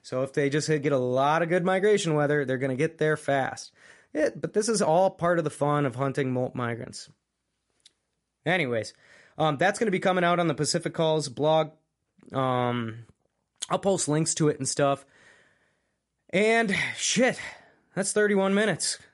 So if they just get a lot of good migration weather, they're gonna get there fast. Yeah, but this is all part of the fun of hunting molt migrants. Anyways, um, that's gonna be coming out on the Pacific Calls blog. Um, I'll post links to it and stuff. And shit, that's thirty-one minutes.